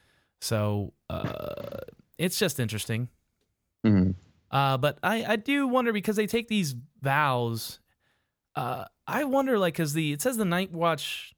so uh it's just interesting. Mm-hmm. Uh but I, I do wonder because they take these vows uh I wonder like cuz the it says the night watch